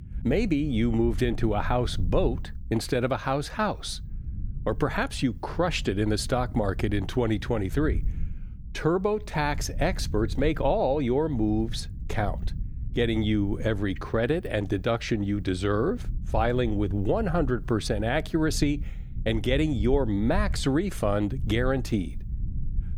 Maybe you moved into a house boat instead of a house house. Or perhaps you crushed it in the stock market in 2023. Turbo tax experts make all your moves count, getting you every credit and deduction you deserve, filing with 100% accuracy and getting your max refund guaranteed